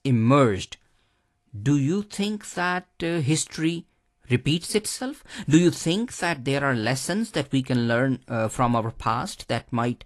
emerged, do you think that uh, history repeats itself? Do you think that there are lessons that we can learn uh, from our past that might